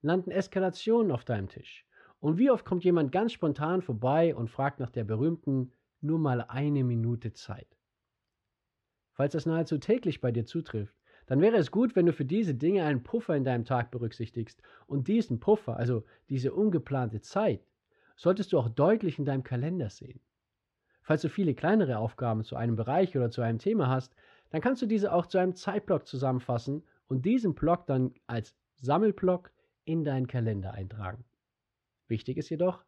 landen Eskalationen auf deinem Tisch? Und wie oft kommt jemand ganz spontan vorbei und fragt nach der berühmten Nur mal eine Minute Zeit? Falls das nahezu täglich bei dir zutrifft, dann wäre es gut, wenn du für diese Dinge einen Puffer in deinem Tag berücksichtigst. Und diesen Puffer, also diese ungeplante Zeit, solltest du auch deutlich in deinem Kalender sehen. Falls du viele kleinere Aufgaben zu einem Bereich oder zu einem Thema hast, dann kannst du diese auch zu einem Zeitblock zusammenfassen und diesen Block dann als Sammelblock in deinen Kalender eintragen. Wichtig ist jedoch,